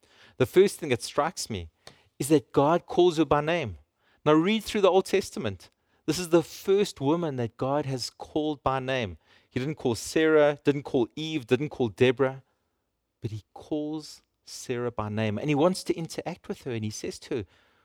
The first thing that strikes me is that God calls her by name. Now, read through the Old Testament. This is the first woman that God has called by name. He didn't call Sarah, didn't call Eve, didn't call Deborah, but He calls Sarah by name. And He wants to interact with her, and He says to her,